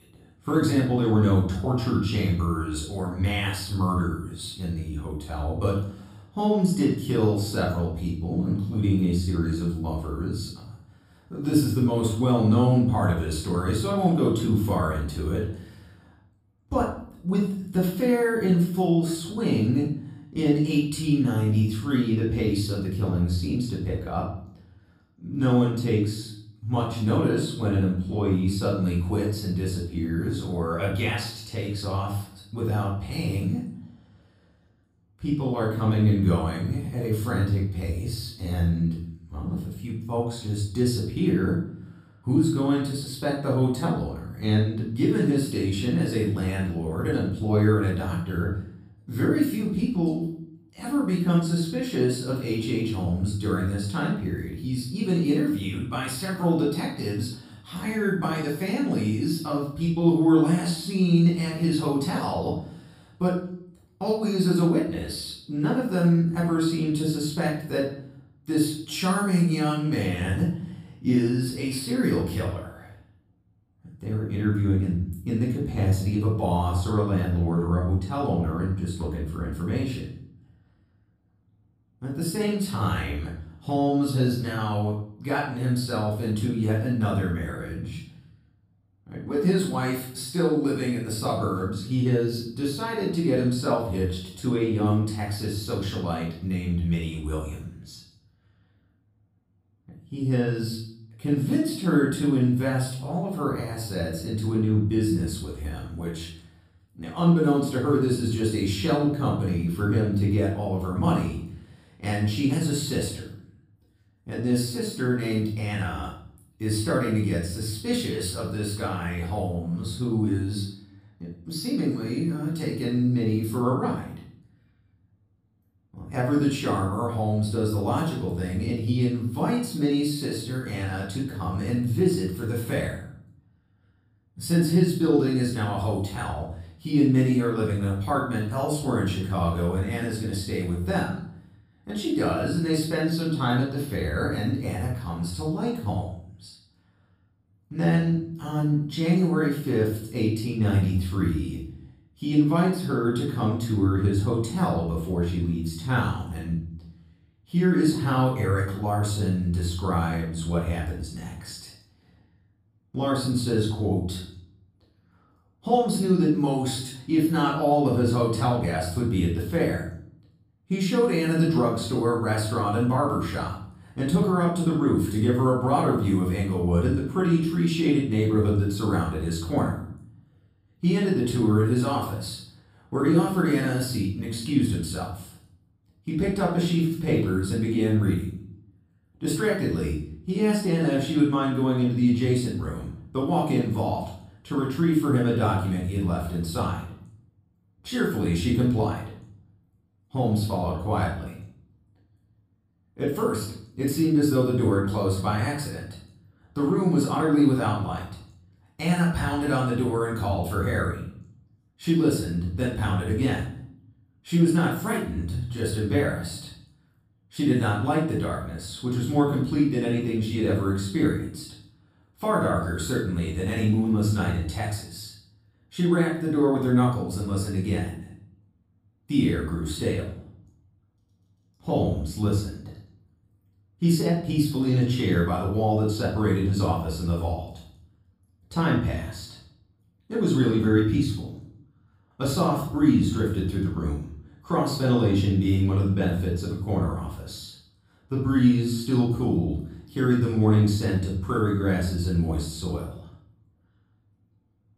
for example there were no torture chambers or mass murders in the hotel but holmes did kill several people including a series of lovers. Uh, this is the most well known part of his story so i won't go too far into it but with the fair in full swing in eighteen ninety three the pace of the killings seems to pick up no one takes. Much notice when an employee suddenly quits and disappears, or a guest takes off without paying. People are coming and going at a frantic pace, and well, if a few folks just disappear, who's going to suspect the hotel owner? And given his station as a landlord, an employer, and a doctor, very few people. Ever become suspicious of H.H. H. Holmes during this time period. He's even interviewed by several detectives hired by the families of people who were last seen at his hotel. But always as a witness, none of them ever seem to suspect that this charming young man is a serial killer. They were interviewing in, in the capacity of a boss or a landlord or a hotel owner and just looking for information. At the same time, Holmes has now gotten himself into yet another marriage. With his wife still living in the suburbs, he has decided to get himself hitched to a young Texas socialite named Minnie Williams. He has convinced her to invest all of her assets into a new business with him, which, unbeknownst to her, this is just a shell company for him to get all of her money. And she has a sister. And this sister named Anna is starting to get suspicious of this guy, Holmes, who is seemingly uh, taking Minnie for a ride. Well, ever the charmer, Holmes does the logical thing and he invites Minnie's sister, Anna, to come and visit for the fair. Since his building is now a hotel, he and Minnie are living in an apartment elsewhere in Chicago, and Anna's going to stay with them. And she does, and they spend some time at the fair, and Anna comes to like Holmes. And then on January 5th, 1893, he invites her to come tour his hotel before she leaves town. And here is how Eric Larson describes what happens next. Larson says, quote, Holmes knew that most, if not all, of his hotel guests would be at the fair. He showed Anna the drugstore, restaurant, and barber shop, and took her up to the roof to give her a broader view of Englewood and the pretty tree shaded neighborhood that surrounded his corner. He ended the tour at his office, where he offered Anna a seat and excused himself. He picked up a sheaf of papers and began reading. Distractedly, he asked Anna if she would mind going into the adjacent room, the walk in vault, to retrieve for him a document he had left inside. Cheerfully, she complied. Holmes followed quietly. At first, it seemed as though the door had closed by accident. The room was utterly without light. Anna pounded on the door and called for Harry. She listened, then pounded again. She was not frightened, just embarrassed. She did not like the darkness, which was more complete than anything she had ever experienced. Far darker, certainly, than any moonless night in Texas. She rapped the door with her knuckles and listened again. The air grew stale. Holmes listened. He sat peacefully in a chair by the wall that separated his office and the vault. Time passed. It was really very peaceful. A soft breeze drifted through the room, cross ventilation being one of the benefits of a corner office. The breeze, still cool, carried the morning scent of prairie grasses and moist soil.